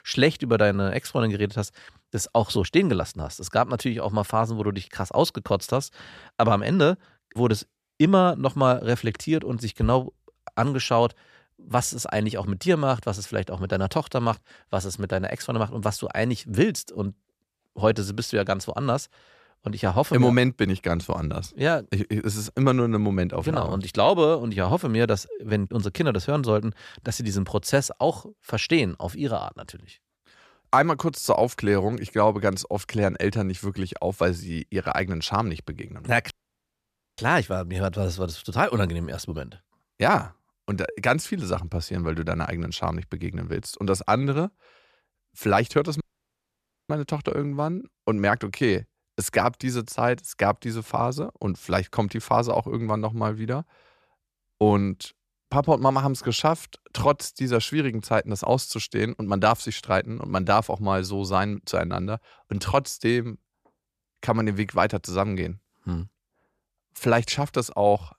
schlecht über deine Ex-Freundin geredet hast, das auch so stehen gelassen hast. Es gab natürlich auch mal Phasen, wo du dich krass ausgekotzt hast. Aber am Ende wurde es immer nochmal reflektiert und sich genau angeschaut, was es eigentlich auch mit dir macht, was es vielleicht auch mit deiner Tochter macht, was es mit deiner Ex-Freundin macht und was du eigentlich willst. Und heute bist du ja ganz woanders. Und ich erhoffe Im mir, Moment bin ich ganz woanders. Ja. Ich, ich, es ist immer nur eine Moment Genau. Und ich glaube und ich erhoffe mir, dass, wenn unsere Kinder das hören sollten, dass sie diesen Prozess auch verstehen, auf ihre Art natürlich. Einmal kurz zur Aufklärung. Ich glaube, ganz oft klären Eltern nicht wirklich auf, weil sie ihre eigenen Scham nicht begegnen wollen. Na klar, ich war, mir war das, war das total unangenehm im ersten Moment. Ja. Und ganz viele Sachen passieren, weil du deiner eigenen Scham nicht begegnen willst. Und das andere, vielleicht hört das meine Tochter irgendwann und merkt, okay. Es gab diese Zeit, es gab diese Phase und vielleicht kommt die Phase auch irgendwann nochmal wieder. Und Papa und Mama haben es geschafft, trotz dieser schwierigen Zeiten das auszustehen und man darf sich streiten und man darf auch mal so sein zueinander. Und trotzdem kann man den Weg weiter zusammengehen. Hm. Vielleicht schafft das auch